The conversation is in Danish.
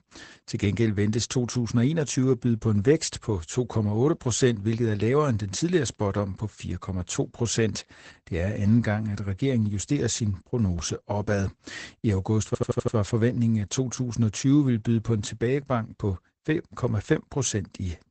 Til gengæld ventes 2021 at byde på en vækst på 2,8 procent, hvilket er lavere end den tidligere spot om på 4,2 procent. Det er anden gang, at regeringen justerer sin prognose opad. I august var forventningen, af 2020 vil byde på en tilbagegang på 5,5 procent i